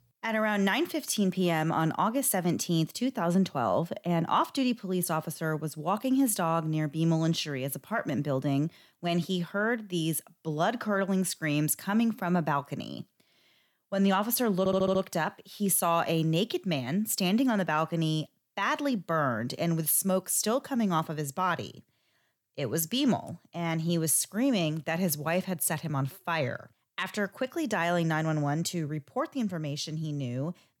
At around 9.15 p.m. on August 17, 2012, an off-duty police officer was walking his dog near Bimal and Sharia's apartment building when he heard these blood-curdling screams coming from a balcony. When the officer looked up, he saw a naked man standing on the balcony, badly burned and with smoke still coming off of his body. It was Bimal, and he was screaming that his wife had set him on fire. After quickly dialing 911 to report the information he knew,